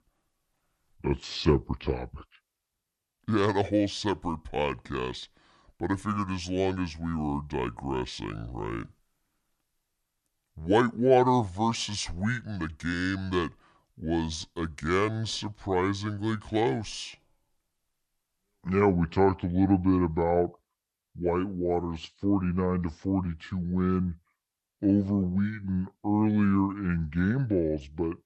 That's a separate topic. Yeah, and a whole separate podcast, but I figured as long as we were digressing, right? Whitewater versus Wheaton, a game that was again surprisingly close. Yeah, we talked a little bit about Whitewater's 49 to 42 win over Wheaton earlier in Game Balls, but